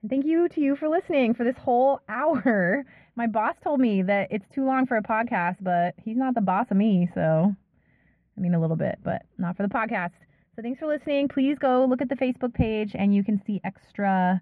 thank you to you for listening for this whole hour my boss told me that it's too long for a podcast but he's not the boss of me so i mean a little bit but not for the podcast so thanks for listening please go look at the facebook page and you can see extra